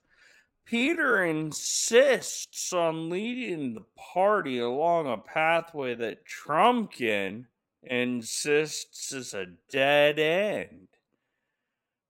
Peter insists on leading the party along a pathway that Trumpkin insists is a dead end